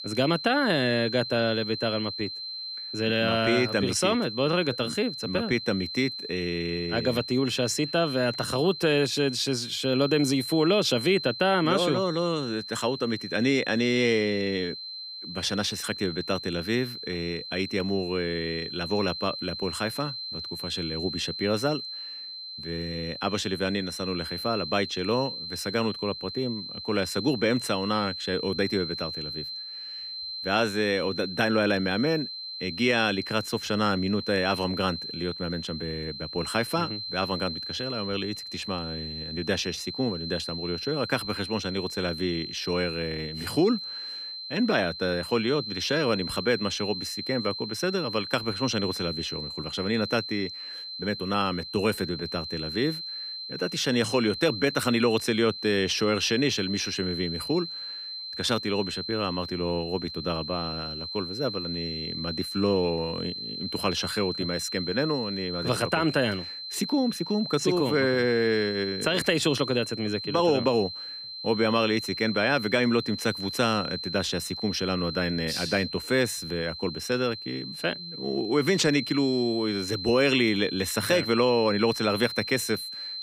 אז גם אתה הגעת לבית"ר על מפית. זה פרסומת, בוא רגע תרחיב, תספר. מפית אמיתית. אגב, הטיול שעשית והתחרות ש... ש... ש... שלא יודע אם זייפו או לא, שביט, אתה, משהו. לא, לא, לא, זו תחרות אמיתית. אני, אני, בשנה ששיחקתי בבית"ר תל אביב, הייתי אמור לעבור להפ... להפועל חיפה, בתקופה של רובי שפירא ז"ל. ואבא שלי ואני נסענו לחיפה, לבית שלו, וסגרנו את כל הפרטים, הכל היה סגור באמצע העונה, כשעוד הייתי בבית"ר תל אביב. ואז עדיין עוד... לא היה להם מאמן. הגיע לקראת סוף שנה מינו את אברהם גרנט להיות מאמן שם בהפועל חיפה, ואברהם גרנט מתקשר אליי, אומר לי, איציק, תשמע, אני יודע שיש סיכום, אני יודע שאתה אמור להיות שוער, רק בחשבון שאני רוצה להביא שוער מחול. אין בעיה, אתה יכול להיות ולהישאר, ואני מכבד מה שרובי סיכם והכל בסדר, אבל קח בחשבון שאני רוצה להביא שוער מחול. ועכשיו אני נתתי באמת עונה מטורפת בבית"ר תל אביב, ידעתי שאני יכול יותר, בטח אני לא רוצה להיות שוער שני של מישהו שמביא מחול. התקשרתי לרובי שפירא, אמרתי לו, רובי תודה רבה על הכל וזה, אבל אני מעדיף לא, אם תוכל לשחרר אותי okay. מההסכם בינינו, אני מעדיף כבר לכל. סיכום, סיכום, כתוב. סיכום. Uh... צריך את האישור שלו כדי לצאת מזה, כאילו. ברור, ברור. לא... רובי אמר לי, איציק, אין כן, בעיה, וגם אם לא תמצא קבוצה, תדע שהסיכום שלנו עדיין, עדיין תופס, והכל בסדר, כי ف... הוא, הוא הבין שאני כאילו, זה בוער לי לשחק, yeah. ולא, אני לא רוצה להרוויח את הכסף